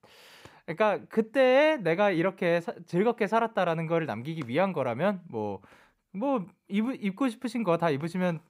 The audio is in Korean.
그때 내가 이렇게 즐겁게 살았다라는 거를 남기기 위한 거라면 뭐뭐 뭐 입고 싶으신 거다 입으시면